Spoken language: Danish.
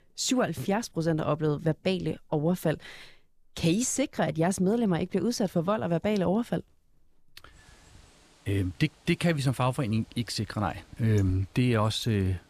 77 procent har oplevet verbale overfald. Kan I sikre, at jeres medlemmer ikke bliver udsat for vold og verbale overfald? Det, det kan vi som fagforening ikke sikre, nej. Det er også